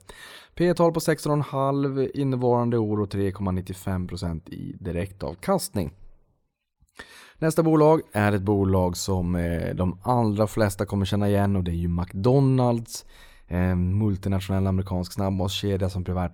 P-tal på 16,5 innevarande år och 3,95% i direktavkastning. Nästa bolag är ett bolag som de allra flesta kommer känna igen och det är ju McDonalds. En multinationell amerikansk snabbmatskedja som